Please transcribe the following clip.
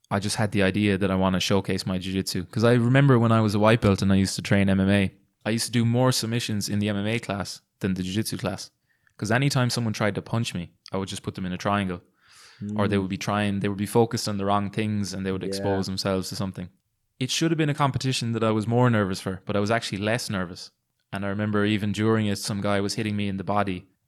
i just had the idea that i want to showcase my jiu-jitsu because i remember when i was a white belt and i used to train mma i used to do more submissions in the mma class than the jiu-jitsu class because anytime someone tried to punch me i would just put them in a triangle or they would be trying they would be focused on the wrong things and they would yeah. expose themselves to something it should have been a competition that I was more nervous for but I was actually less nervous and I remember even during it some guy was hitting me in the body